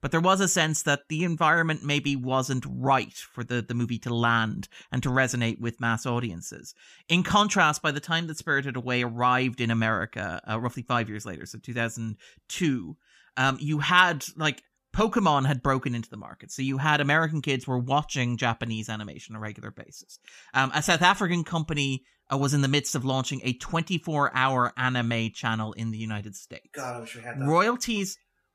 but there was a sense that the environment maybe wasn't right for the, the movie to land and to resonate with mass audiences in contrast, by the time that Spirited Away arrived in America uh, roughly five years later, so two thousand two um you had like Pokemon had broken into the market so you had American kids were watching Japanese animation on a regular basis. Um, a South African company uh, was in the midst of launching a 24-hour anime channel in the United States. God, I wish we had that. Royalties